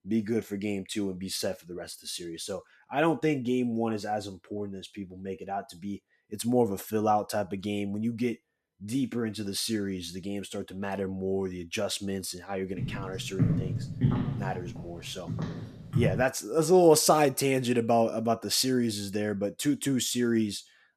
be good for game 2 and be set for the rest of the series. So, I don't think game 1 is as important as people make it out to be. It's more of a fill out type of game. When you get deeper into the series, the games start to matter more, the adjustments and how you're going to counter certain things matters more. So, yeah, that's that's a little side tangent about about the series is there, but 2-2 two, two series